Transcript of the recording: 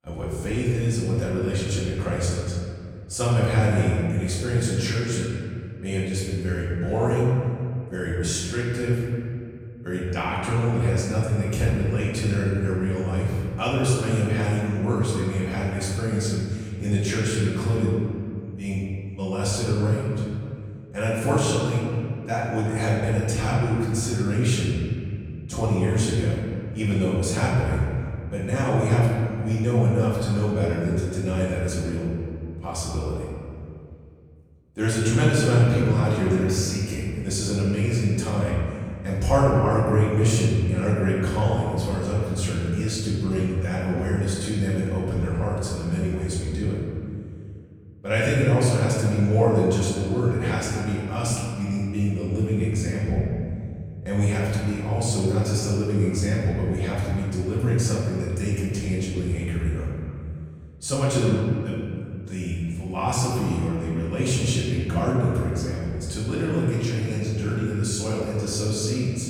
of what faith is, and what that relationship in Christ is. Some have had a, an experience in church that may have just been very boring, very restrictive, very doctrinal. That has nothing that can't relate to their, their real life. Others may have had even worse. They may have had an experience in, in the church that included being molested or raped. And unfortunately, that would have been a taboo consideration twenty years ago, even though it was happening. But now we have to, we know enough to know better than to deny that as a real possibility there's a tremendous amount of people out here that are seeking and this is an amazing time and part of our great mission and our great calling as far as i'm concerned is to bring that awareness to them and open their hearts in the many ways we do it but i think it also has to be more than just the word it has to be us being the living example and we have to be also not just a living example but we have to be delivering something that they can tangibly anchor in on so much of the, the the philosophy or the relationship in gardening, for example, is to literally get your hands dirty in the soil and to sow seeds,